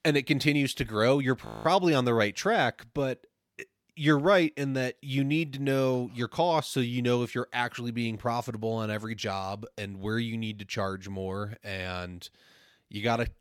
and it continues to grow you're probably on the right track but you're right in that you need to know your costs so you know if you're actually being profitable on every job and where you need to charge more and you gotta